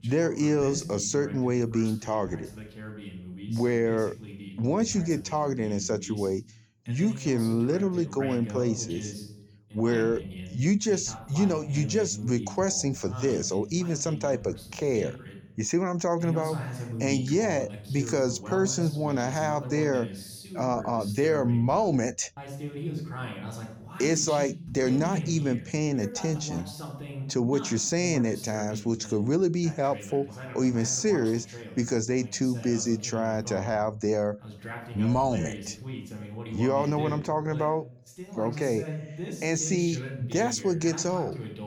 there is a certain way of being targeted where once you get targeted in such a way you can literally go in places where you just you know you just requesting for this or even some type of care you see what I'm talking about, and yet because persons want to have their uh, uh, their moment, it's like they're not even paying attention to what you're saying at times, which could really be helpful or even serious because they' too busy trying to have their moment. You all know what I'm talking about, okay? And see, that's what gets old.